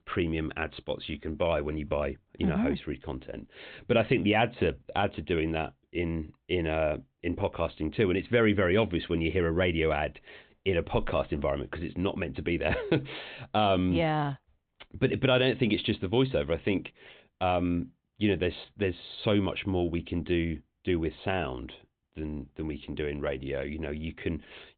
premium ad spots you can buy when you buy you mm-hmm. know host read content but i think the ads are add to doing that in in uh in podcasting too and it's very very obvious when you hear a radio ad in a podcast environment, because it's not meant to be there. um, yeah. But but I don't think it's just the voiceover. I think um, you know there's there's so much more we can do do with sound than than we can do in radio. You know you can